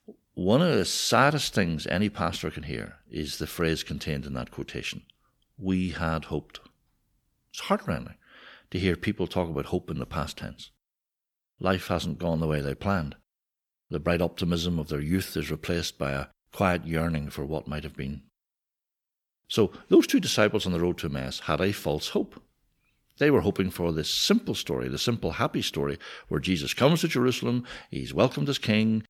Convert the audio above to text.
one of the saddest things any pastor can hear is the phrase contained in that quotation. We had hoped. It's heartrending to hear people talk about hope in the past tense. Life hasn't gone the way they planned. The bright optimism of their youth is replaced by a quiet yearning for what might have been so those two disciples on the road to mass had a false hope they were hoping for this simple story the simple happy story where jesus comes to jerusalem he's welcomed as king